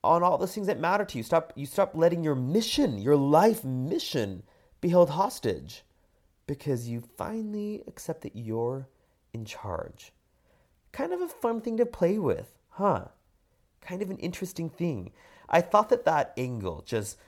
on all those things that matter to you. stop you stop letting your mission, your life mission be held hostage because you finally accept that you're in charge. Kind of a fun thing to play with, huh? Kind of an interesting thing i thought that that angle just